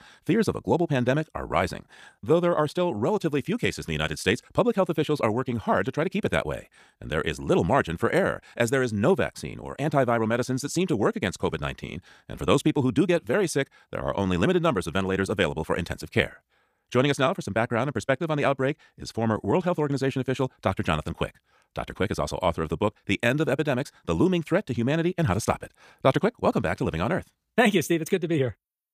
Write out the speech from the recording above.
fears of a global pandemic are rising. Though there are still relatively few cases in the United States, public health officials are working hard to try to keep it that way. And there is little margin for error, as there is no vaccine or antiviral medicines that seem to work against COVID 19. And for those people who do get very sick, there are only limited numbers of ventilators available for intensive care. Joining us now for some background and perspective on the outbreak is former World Health Organization official Dr. Jonathan Quick. Dr. Quick is also author of the book *The End of Epidemics: The Looming Threat to Humanity and How to Stop It*. Dr. Quick, welcome back to *Living on Earth*. Thank you, Steve. It's good to be here.